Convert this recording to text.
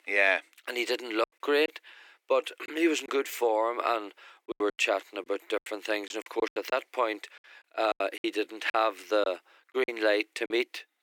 Yeah. And he didn't look great, but he was in good form, and we were chatting about different things. And of course, at that point, uh, he didn't have the green light to meet